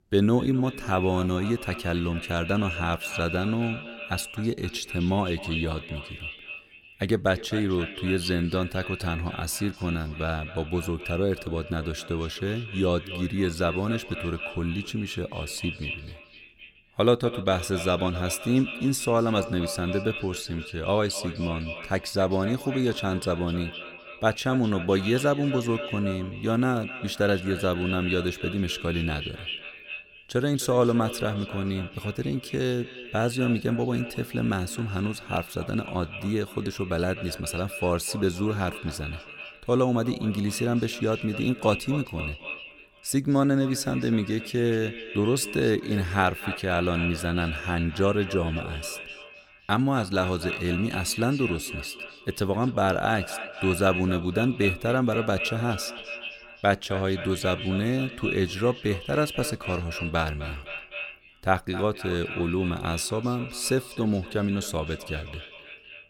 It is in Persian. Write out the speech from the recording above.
به نوعی ما توانایی تکلم کردن و حرف زدن و از توی اجتماعی که یاد میگیریم اگه بچه ای رو توی زندان تک و تنها اسیر کنن و با بزرگترها ارتباط نداشته باشه یادگیری زبانش به طور کلی چی میشه آسیب میبینه حالا تا تو بحث زبان هستیم این سوالم از نویسنده بپرسیم که آقای سیگمان تک زبانی خوبه یا چند زبانی؟ بچه رو با یه زبون بزرگ کنیم یا نه بیشتر از یه زبونم یادش بدیم اشکالی نداره چرا این سوال رو مطرح میکنیم؟ به خاطر اینکه بعضی میگن بابا این طفل محسوم هنوز حرف زدن عادی خودشو بلد نیست مثلا فارسی به زور حرف میزنه تا حالا اومدی انگلیسی هم بهش یاد میدی این قاطی میکنه سیگمان نویسنده میگه که درسته این حرفی که الان میزنن هنجار جامعه است اما از لحاظ علمی اصلا درست نیست اتفاقا برعکس دو زبونه بودن بهترم برای بچه هست بچه های دو زبونه تو اجرا بهتر از پس کارهاشون برمیان تحقیقات علوم اعصابم صفت و محکم اینو ثابت کرده